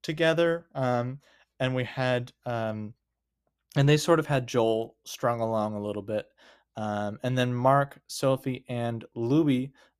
together. Um, And we had, um, and they sort of had Joel strung along a little bit, Um, and then Mark, Sophie, and Louie